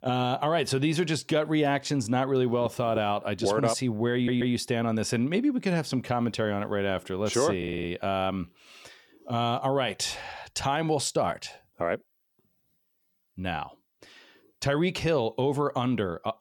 all right so these are just gut reactions not really well thought out I just want to see where you stand on this and maybe we could have some commentary on it right after let's sure. see um, uh, all right time will start all right now Tyreek Hill over under